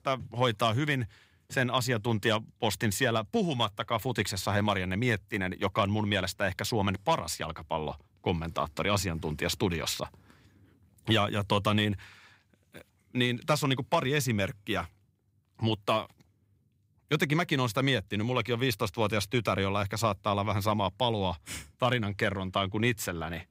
hoitaa hyvin sen asiantuntijapostin siellä. Puhumattakaan futiksessa he Marjanne Miettinen, joka on mun mielestä ehkä Suomen paras jalkapallokommentaattori asiantuntijastudiossa. Ja, ja tota niin, niin tässä on niinku pari esimerkkiä, mutta Jotenkin mäkin olen sitä miettinyt. Mullakin on 15-vuotias tytär, jolla ehkä saattaa olla vähän samaa paloa tarinan kerrontaan kuin itselläni.